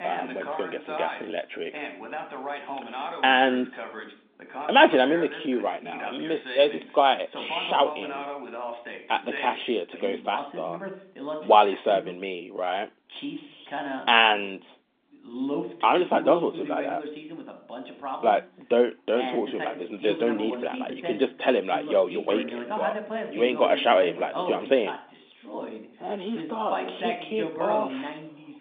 Um, went to go and get some gas and electric. And imagine I'm in the queue right now and this, there's this guy shouting at the cashier to go faster while he's serving me right and I'm just like don't talk to him like that like don't don't talk to him like there's, there's no need for that like you can just tell him like yo you're waiting but you ain't gotta shout at him like that you know what I'm saying and he starts kicking off